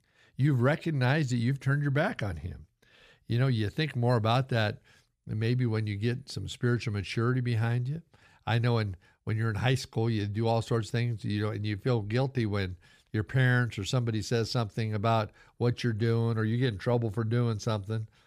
you've recognized that you've turned your back on him you know you think more about that and maybe when you get some spiritual maturity behind you i know in, when you're in high school you do all sorts of things you know and you feel guilty when your parents or somebody says something about what you're doing or you get in trouble for doing something